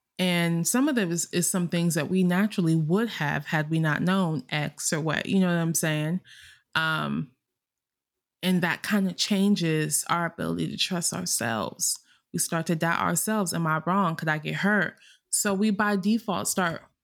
and some of those is some things that we naturally would have had we not known X or what you know what I'm saying, um, and that kind of changes our ability to trust ourselves. We start to doubt ourselves. Am I wrong? Could I get hurt? So we, by default, start